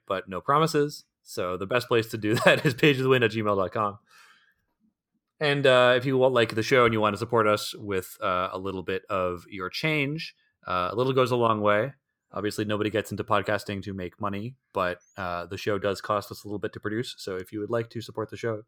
but no promises so the best place to do that is pageofthewind.gmail.com and uh, if you want, like the show and you want to support us with uh, a little bit of your change uh, a little goes a long way obviously nobody gets into podcasting to make money but uh, the show does cost us a little bit to produce so if you would like to support the show